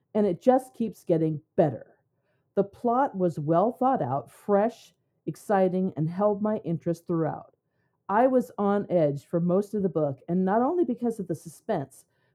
and it just keeps getting better. The plot was well thought out, fresh, exciting, and held my interest throughout. I was on edge for most of the book, and not only because of the suspense,